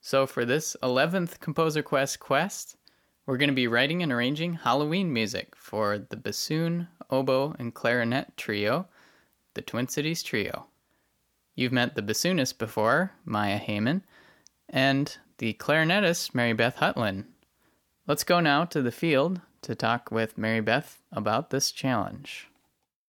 So, for this 11th Composer Quest quest, we're going to be writing and arranging Halloween music for the bassoon, oboe, and clarinet trio. The Twin Cities trio. You've met the bassoonist before, Maya Heyman, and the clarinetist Mary Beth Hutlin. Let's go now to the field to talk with Mary Beth about this challenge.